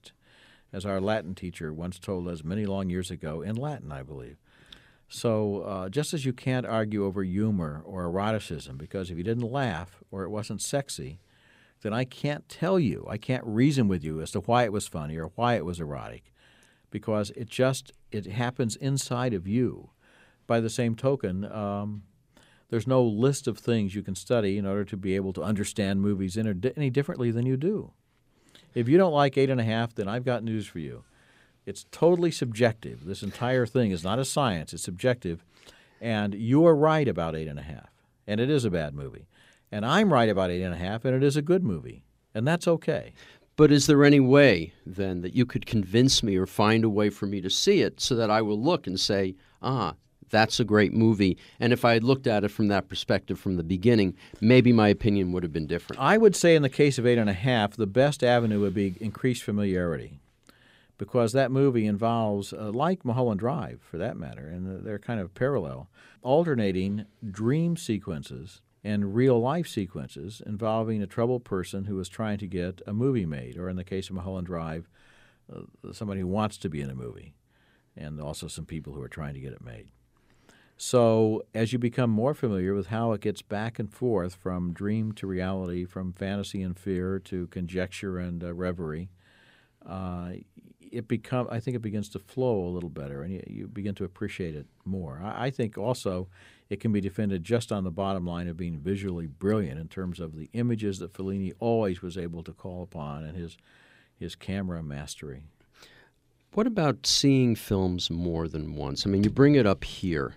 As our Latin teacher once told us many long years ago, in Latin, I believe. So uh, just as you can't argue over humor or eroticism, because if you didn't laugh or it wasn't sexy, then I can't tell you, I can't reason with you as to why it was funny or why it was erotic, because it just it happens inside of you. By the same token, um, there's no list of things you can study in order to be able to understand movies any differently than you do. If you don't like Eight and a Half, then I've got news for you. It's totally subjective. This entire thing is not a science. It's subjective. And you are right about Eight and a Half. And it is a bad movie. And I'm right about Eight and a Half. And it is a good movie. And that's OK. But is there any way then that you could convince me or find a way for me to see it so that I will look and say, ah, that's a great movie. And if I had looked at it from that perspective from the beginning, maybe my opinion would have been different. I would say, in the case of Eight and a Half, the best avenue would be increased familiarity because that movie involves, uh, like Mulholland Drive for that matter, and they're kind of parallel, alternating dream sequences and real life sequences involving a troubled person who is trying to get a movie made, or in the case of Mulholland Drive, uh, somebody who wants to be in a movie and also some people who are trying to get it made. So, as you become more familiar with how it gets back and forth from dream to reality, from fantasy and fear to conjecture and uh, reverie, uh, it become, I think it begins to flow a little better, and you, you begin to appreciate it more. I, I think also it can be defended just on the bottom line of being visually brilliant in terms of the images that Fellini always was able to call upon and his his camera mastery. What about seeing films more than once? I mean, you bring it up here